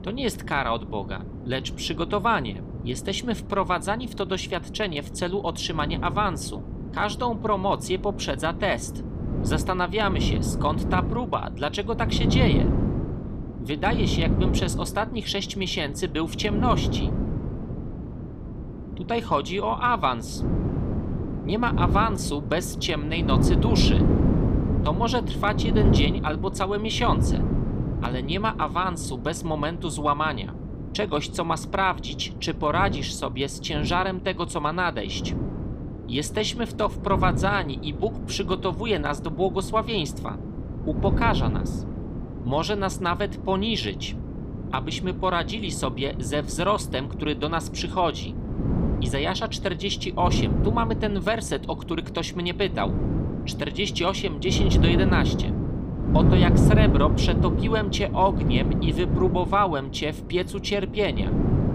To nie jest kara od Boga, lecz przygotowanie. Jesteśmy wprowadzani w to doświadczenie w celu otrzymania awansu. Każdą promocję poprzedza test. Zastanawiamy się skąd ta próba, dlaczego tak się dzieje. Wydaje się, jakbym przez ostatnich sześć miesięcy był w ciemności. Tutaj chodzi o awans. Nie ma awansu bez ciemnej nocy duszy. To może trwać jeden dzień albo całe miesiące, ale nie ma awansu bez momentu złamania, czegoś co ma sprawdzić, czy poradzisz sobie z ciężarem tego, co ma nadejść. Jesteśmy w to wprowadzani i Bóg przygotowuje nas do błogosławieństwa, upokarza nas, może nas nawet poniżyć, abyśmy poradzili sobie ze wzrostem, który do nas przychodzi. Izajasza 48. Tu mamy ten werset, o który ktoś mnie pytał. 48, 10 do 11. Oto jak srebro, przetopiłem cię ogniem i wypróbowałem cię w piecu cierpienia,